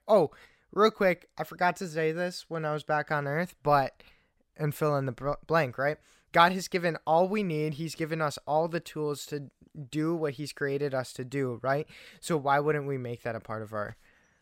"Oh, real quick, I forgot to say this when I was back on earth, but and fill in the blank, right? God has given all we need. He's given us all the tools to do what he's created us to do, right? So why wouldn't we make that a part of our